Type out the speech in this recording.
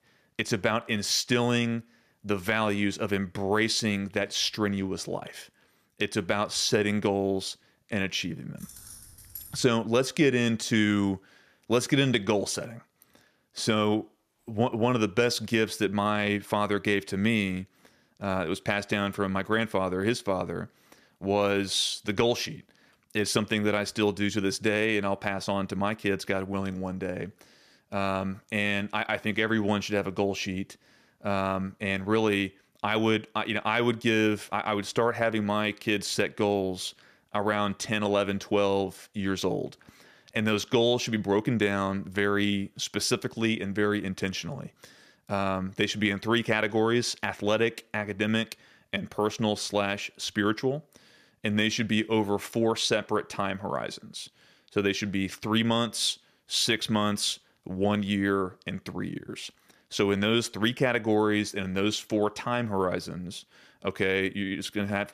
it's about instilling the values of embracing that strenuous life it's about setting goals and achieving them so let's get into let's get into goal setting so w- one of the best gifts that my father gave to me uh, it was passed down from my grandfather his father was the goal sheet it's something that i still do to this day and i'll pass on to my kids god willing one day um, and I, I think everyone should have a goal sheet um, and really i would I, you know i would give I, I would start having my kids set goals around 10 11 12 years old and those goals should be broken down very specifically and very intentionally um, they should be in three categories, athletic, academic, and personal slash spiritual, and they should be over four separate time horizons. So they should be three months, six months, one year, and three years. So in those three categories and those four time horizons, okay, you're just going to have